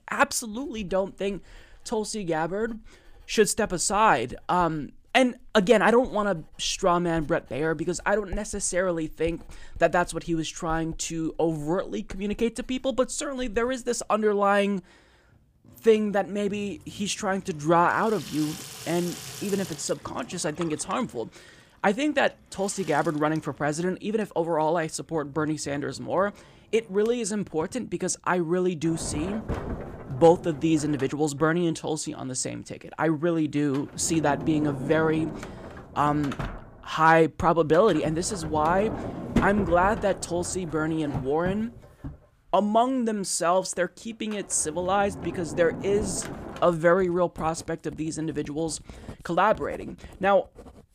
absolutely don't think Tulsi Gabbard should step aside um and again i don't want to straw man brett baer because i don't necessarily think that that's what he was trying to overtly communicate to people but certainly there is this underlying thing that maybe he's trying to draw out of you and even if it's subconscious i think it's harmful i think that tulsi gabbard running for president even if overall i support bernie sanders more it really is important because i really do see both of these individuals, Bernie and Tulsi, on the same ticket. I really do see that being a very um, high probability. And this is why I'm glad that Tulsi, Bernie, and Warren, among themselves, they're keeping it civilized because there is a very real prospect of these individuals collaborating. Now,